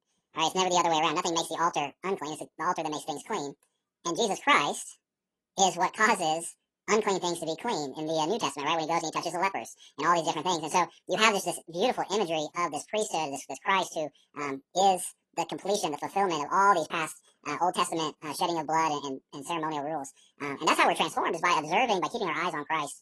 All right, it's never the other way around nothing makes the altar unclean it's the, the altar that makes things clean and jesus christ is what causes unclean things to be clean in the uh, new testament right when he goes and he touches the lepers and all these different things and so you have this this beautiful imagery of this priesthood this this christ who um, is the completion the fulfillment of all these past uh, old testament uh, shedding of blood and, and, and ceremonial rules um, and that's how we're transformed is by observing by keeping our eyes on christ